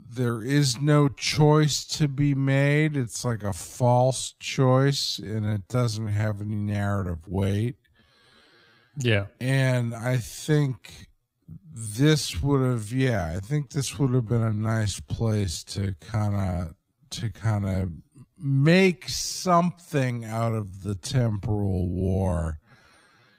there is no choice to be made it's like a false choice and it doesn't have any narrative weight yeah and i think this would have yeah i think this would have been a nice place to kind of to kind of make something out of the temporal war